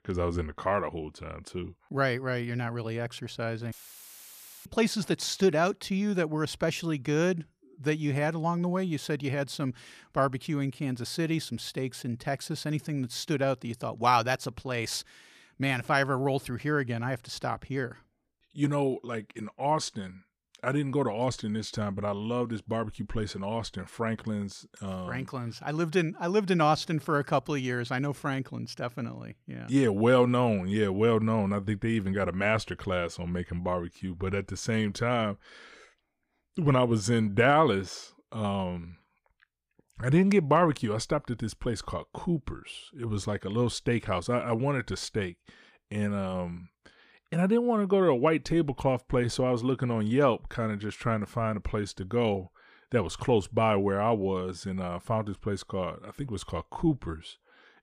I was in the car the whole time too. Right, right. You're not really exercising. places that stood out to you that were especially good? that you had along the way you said you had some barbecue in kansas city some steaks in texas anything that stood out that you thought wow that's a place man if i ever roll through here again i have to stop here you know like in austin i didn't go to austin this time but i love this barbecue place in austin franklin's um, franklin's i lived in i lived in austin for a couple of years i know franklin's definitely yeah yeah well known yeah well known i think they even got a master class on making barbecue but at the same time when I was in Dallas, um, I didn't get barbecue. I stopped at this place called Cooper's. It was like a little steakhouse. I, I wanted to steak. And, um, and I didn't want to go to a white tablecloth place. So I was looking on Yelp, kind of just trying to find a place to go that was close by where I was. And I uh, found this place called, I think it was called Cooper's.